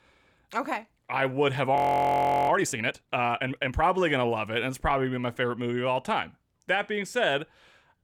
Okay, I would have already seen it, uh, and am probably going to love it. And it's probably be my favorite movie of all time. That being said,